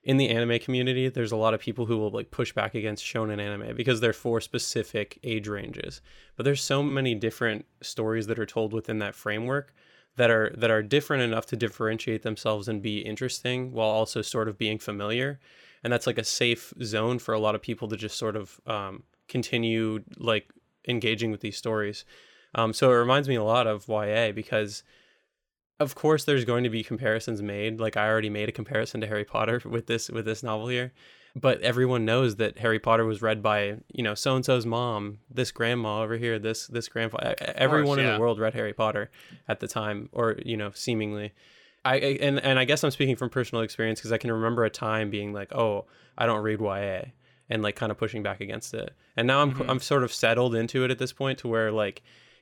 in the anime community there's a lot of people who will like push back against shonen anime because they're for specific age ranges, but there's so many different stories that are told within that framework. That are, that are different enough to differentiate themselves and be interesting while also sort of being familiar and that's like a safe zone for a lot of people to just sort of um, continue like engaging with these stories um, so it reminds me a lot of ya because of course there's going to be comparisons made like i already made a comparison to harry potter with this, with this novel here but everyone knows that harry potter was read by you know so and so's mom this grandma over here this this grandpa of everyone course, yeah. in the world read harry potter at the time or you know seemingly I, I, and and i guess i'm speaking from personal experience because i can remember a time being like oh i don't read ya and like kind of pushing back against it and now I'm, mm-hmm. I'm sort of settled into it at this point to where like